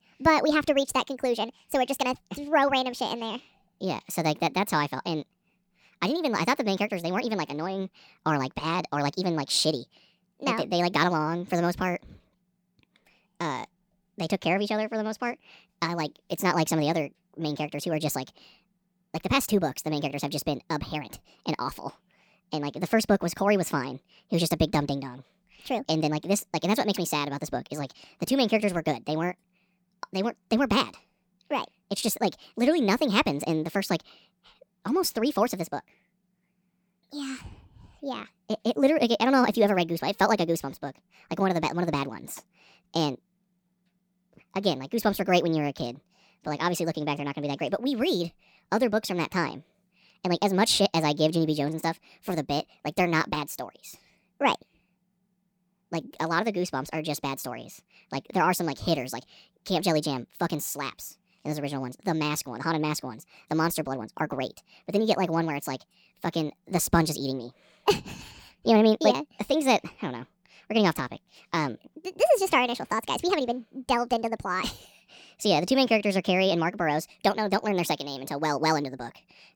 But we have to reach that conclusion, so we're just going to throw random shit in there. Yeah. So like that. That's how I felt, and. I didn't even. I thought the main characters they weren't even like annoying, or like bad, or like even like shitty. No, like they, they like got along for the most part. Uh, they took care of each other for the most part. Uh, like it's not like some of the other main characters who are just like, like the past two books, the main characters have just been abhorrent and awful, and like the first book was Corey was fine. He was just a big dumb ding dong true and then like this like and that's what makes me sad about this book is like the two main characters were good they weren't they weren't they weren't bad right it's just like literally nothing happens in the first like almost three-fourths of this book yeah yeah it, it literally i don't know if you ever read goosebumps it felt like a goosebumps book like one of the bad one of the bad ones and Again, like goosebumps were great when you were a kid, but like obviously looking back, they're not going to be that great. But we read other books from that time, and like as much shit as I give Junie B. Jones and stuff for the bit, like they're not bad stories. Right. Like a lot of the goosebumps are just bad stories. Like there are some like hitters, like Camp Jelly Jam, fucking slaps. And those original ones, the mask one, the haunted mask ones, the monster blood ones are great. But then you get like one where it's like, fucking the sponge is eating me. you know what I mean? Like, yeah. Things that, I don't know. We're getting off topic. Um, Th- This is just our initial thoughts, guys. We haven't even delved into the plot. so yeah, the two main characters are Carrie and Mark Burrows. Don't know, don't learn their second name until well, well into the book.